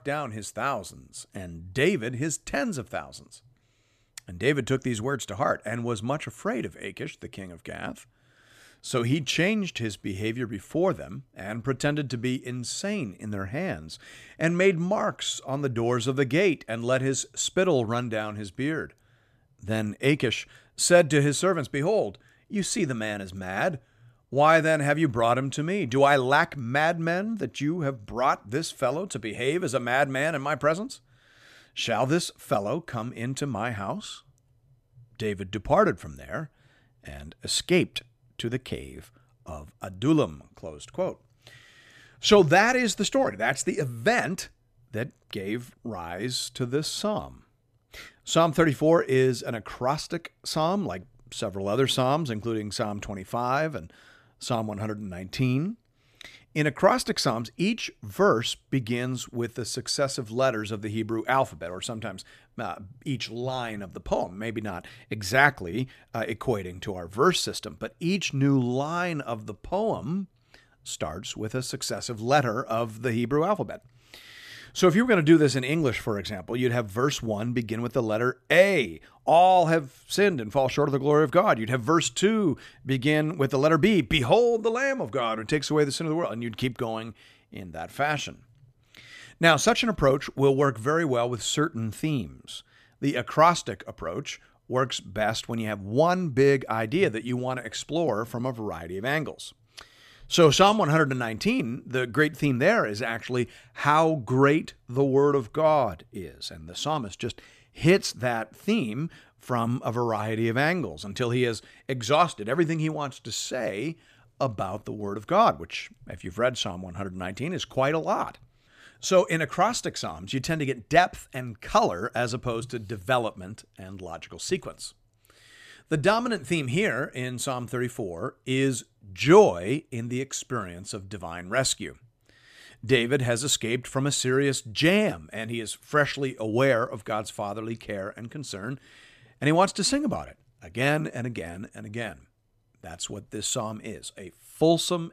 down his thousands, and David his tens of thousands. And David took these words to heart, and was much afraid of Akish, the king of Gath. So he changed his behavior before them, and pretended to be insane in their hands, and made marks on the doors of the gate, and let his spittle run down his beard. Then Achish said to his servants, Behold, you see the man is mad. Why then have you brought him to me? Do I lack madmen that you have brought this fellow to behave as a madman in my presence? Shall this fellow come into my house? David departed from there and escaped to the cave of Adullam. Closed quote. So that is the story. That's the event that gave rise to this psalm. Psalm 34 is an acrostic psalm, like several other psalms, including Psalm 25 and Psalm 119. In acrostic Psalms, each verse begins with the successive letters of the Hebrew alphabet, or sometimes uh, each line of the poem, maybe not exactly uh, equating to our verse system, but each new line of the poem starts with a successive letter of the Hebrew alphabet. So, if you were going to do this in English, for example, you'd have verse 1 begin with the letter A. All have sinned and fall short of the glory of God. You'd have verse 2 begin with the letter B. Behold the Lamb of God who takes away the sin of the world. And you'd keep going in that fashion. Now, such an approach will work very well with certain themes. The acrostic approach works best when you have one big idea that you want to explore from a variety of angles. So, Psalm 119, the great theme there is actually how great the Word of God is. And the psalmist just hits that theme from a variety of angles until he has exhausted everything he wants to say about the Word of God, which, if you've read Psalm 119, is quite a lot. So, in acrostic Psalms, you tend to get depth and color as opposed to development and logical sequence. The dominant theme here in Psalm 34 is joy in the experience of divine rescue. David has escaped from a serious jam and he is freshly aware of God's fatherly care and concern, and he wants to sing about it again and again and again. That's what this psalm is, a fulsome